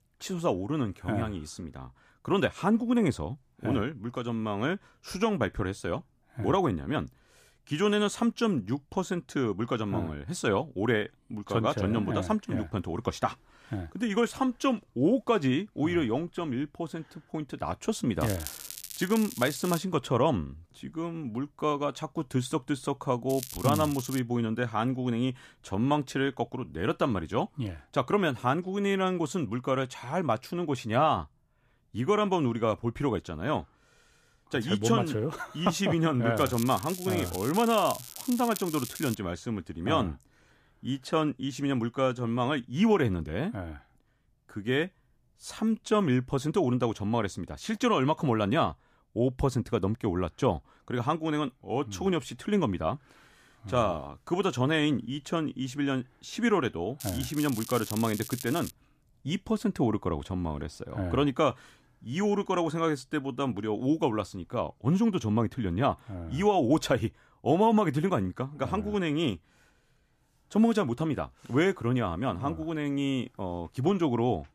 치솟아 오르는 경향이 예. 있습니다 그런데 한국은행에서 예. 오늘 물가 전망을 수정 발표를 했어요 예. 뭐라고 했냐면 기존에는 3.6% 물가 전망을 네. 했어요. 올해 물가가 전년보다 네. 3.6% 네. 오를 것이다. 네. 근데 이걸 3.5까지 오히려 네. 0.1%포인트 낮췄습니다. 네. 지금 말씀하신 것처럼 지금 물가가 자꾸 들썩들썩하고 불안한 음. 모습이 보이는데 한국은행이 전망치를 거꾸로 내렸단 말이죠. 네. 자, 그러면 한국은행이라는 곳은 물가를 잘 맞추는 곳이냐? 이걸 한번 우리가 볼 필요가 있잖아요. 자, 잘 2022년 못 맞춰요? 물가 전망. 네. 한국은행이 네. 얼마나 황당할 정도로 틀렸는지 말씀을 드리면, 음. 2022년 물가 전망을 2월에 했는데, 네. 그게 3.1% 오른다고 전망을 했습니다. 실제로 얼마큼 올랐냐? 5%가 넘게 올랐죠. 그리고 그러니까 한국은행은 어처구니 없이 음. 틀린 겁니다. 음. 자, 그보다 전해인 2021년 11월에도 네. 22년 물가를 전망했는데, 그때는 2% 오를 거라고 전망을 했어요. 네. 그러니까, 2호 오를 거라고 생각했을 때보다 무려 5호가 올랐으니까 어느 정도 전망이 틀렸냐? 네. 2와5 차이 어마어마하게 틀린 거 아닙니까? 그러니까 네. 한국은행이 전망을잘못 합니다. 왜 그러냐 하면 네. 한국은행이 어, 기본적으로